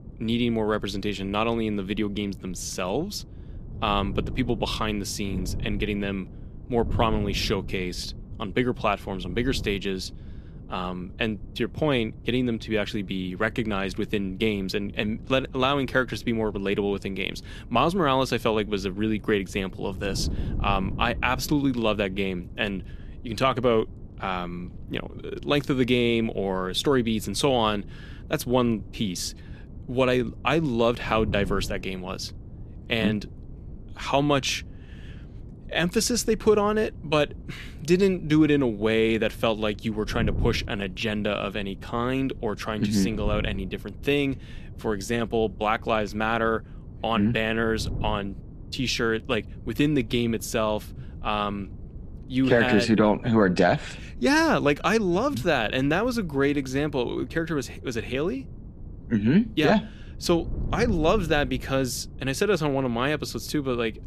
needing more representation, not only in the video games themselves. Um, but the people behind the scenes and getting them more prominently showcased on bigger platforms, on bigger stages, um, and to your point, getting them to actually be recognized within games and and let, allowing characters to be more relatable within games. Miles Morales, I felt like was a really great example of this. Um, I absolutely love that game, and you can talk about um, you know length of the game or story beats and so on. That's one piece. What I I loved how diverse that game was, and. Mm-hmm how much emphasis they put on it but didn't do it in a way that felt like you were trying to push an agenda of any kind or trying to mm-hmm. single out any different thing for example black lives matter on mm-hmm. banners on t-shirt like within the game itself um you characters had, who don't who are deaf yeah like i loved that and that was a great example character was was it haley hmm yeah. yeah so I love that because, and I said this on one of my episodes too, but like